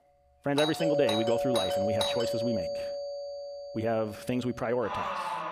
Friends, every single day we go through life and we have choices we make. We have things we prioritize.